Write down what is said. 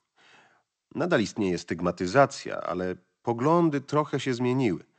Nadal istnieje stygmatyzacja, ale poglądy trochę się zmieniły,